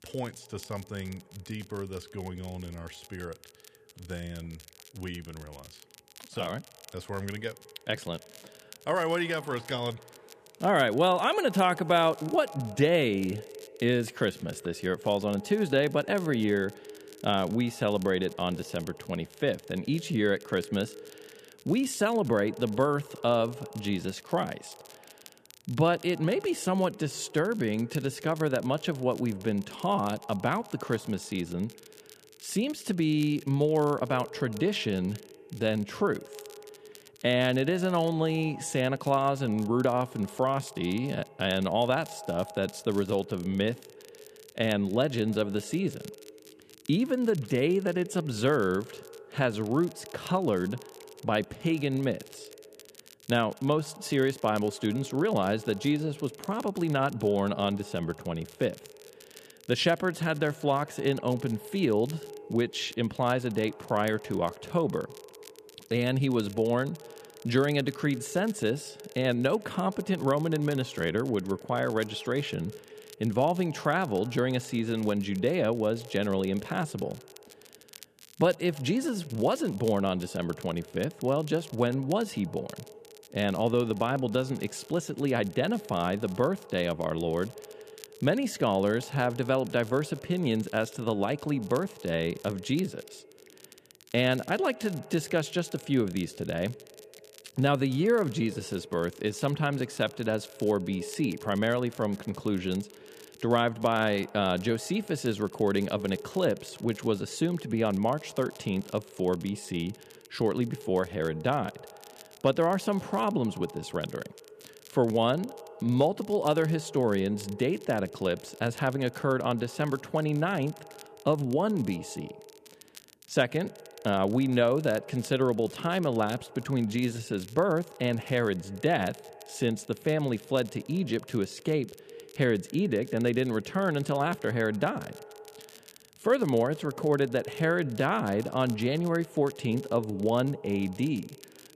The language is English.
points to something deeper that's going on in our spirit than we even realize. So All right. that's where I'm going to go. Excellent. All right. What do you got for us, Colin? All right. Well, I'm going to talk about what day is Christmas. This year it falls on a Tuesday, but every year. Uh, we celebrate it on december 25th and each year at christmas we celebrate the birth of jesus christ. but it may be somewhat disturbing to discover that much of what we've been taught about the christmas season seems to be more about tradition than truth. and it isn't only santa claus and rudolph and frosty and all that stuff that's the result of myth and legends of the season. Even the day that it's observed has roots colored by pagan myths. Now, most serious Bible students realize that Jesus was probably not born on December 25th. The shepherds had their flocks in open field, which implies a date prior to October. And he was born during a decreed census, and no competent Roman administrator would require registration. Involving travel during a season when Judea was generally impassable. But if Jesus wasn't born on December 25th, well, just when was he born? And although the Bible doesn't explicitly identify the birthday of our Lord, many scholars have developed diverse opinions as to the likely birthday of Jesus. And I'd like to discuss just a few of these today. Now, the year of Jesus' birth is sometimes accepted as 4 BC, primarily from conclusions derived by uh, Josephus' recording of an eclipse, which was assumed to be on March 13th of 4 BC, shortly before Herod died. But there are some problems with this rendering. For one, multiple other historians date that eclipse as having occurred on December 29th of 1 BC. Second, uh, we know that considerable time elapsed between Jesus' birth and Herod's death since the family fled to Egypt to escape Herod's edict and they didn't return until after Herod died. Furthermore, it's recorded that Herod died on January 14th of 1 AD.